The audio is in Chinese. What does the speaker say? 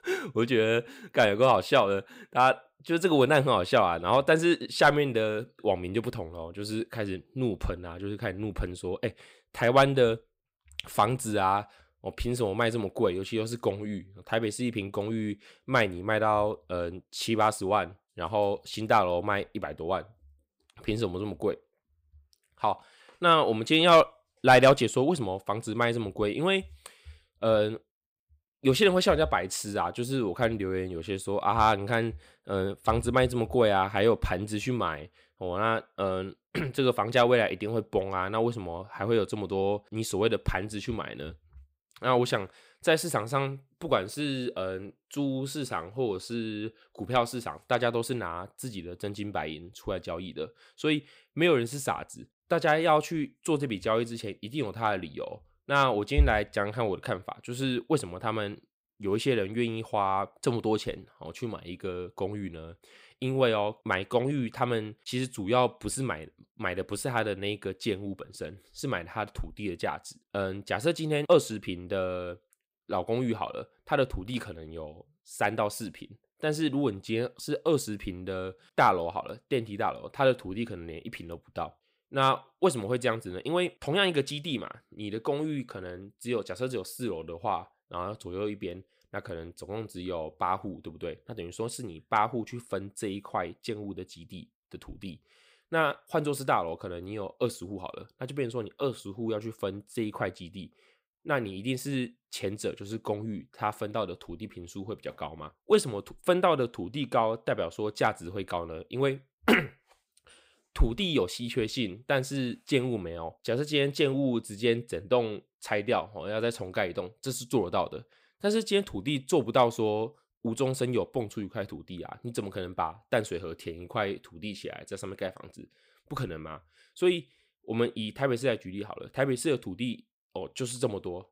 我就觉得感觉个好笑的，他就是这个文案很好笑啊。然后但是下面的网民就不同了、哦，就是开始怒喷啊，就是开始怒喷说：“哎、欸，台湾的房子啊。”我、哦、凭什么卖这么贵？尤其都是公寓，台北市一平公寓卖你卖到嗯七八十万，然后新大楼卖一百多万，凭什么这么贵？好，那我们今天要来了解说为什么房子卖这么贵？因为，嗯、呃，有些人会笑人家白痴啊，就是我看留言有些说啊哈，你看，嗯、呃，房子卖这么贵啊，还有盘子去买，哦，那嗯、呃，这个房价未来一定会崩啊，那为什么还会有这么多你所谓的盘子去买呢？那我想，在市场上，不管是嗯，租屋市场或者是股票市场，大家都是拿自己的真金白银出来交易的，所以没有人是傻子。大家要去做这笔交易之前，一定有他的理由。那我今天来讲讲看我的看法，就是为什么他们。有一些人愿意花这么多钱哦去买一个公寓呢，因为哦、喔、买公寓，他们其实主要不是买买的不是它的那个建物本身，是买它的土地的价值。嗯，假设今天二十平的老公寓好了，它的土地可能有三到四平，但是如果你今天是二十平的大楼好了，电梯大楼，它的土地可能连一平都不到。那为什么会这样子呢？因为同样一个基地嘛，你的公寓可能只有假设只有四楼的话。然后左右一边，那可能总共只有八户，对不对？那等于说是你八户去分这一块建物的基地的土地。那换作是大楼，可能你有二十户好了，那就变成说你二十户要去分这一块基地。那你一定是前者，就是公寓，它分到的土地评书会比较高吗？为什么分到的土地高，代表说价值会高呢？因为土地有稀缺性，但是建物没有。假设今天建物直接整栋拆掉，哦，要再重盖一栋，这是做得到的。但是今天土地做不到說，说无中生有，蹦出一块土地啊？你怎么可能把淡水河填一块土地起来，在上面盖房子？不可能嘛。所以我们以台北市来举例好了，台北市的土地哦，就是这么多